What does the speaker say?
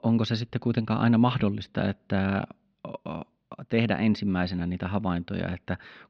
Onko se sitten kuitenkaan aina mahdollista, että tehdä ensimmäisenä niitä havaintoja? Että